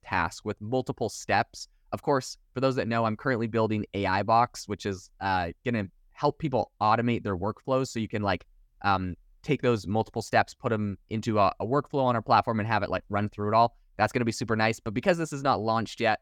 task with multiple steps of course for those that know i'm currently building ai box which is uh going to help people automate their workflows so you can like um take those multiple steps put them into a, a workflow on our platform and have it like run through it all that's going to be super nice but because this is not launched yet